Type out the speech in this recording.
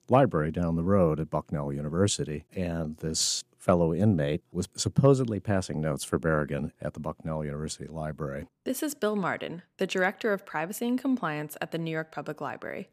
library down the road at Bucknell University, and this fellow inmate was supposedly passing notes for Berrigan at the Bucknell University Library. This is Bill Martin, the Director of Privacy and Compliance at the New York Public Library,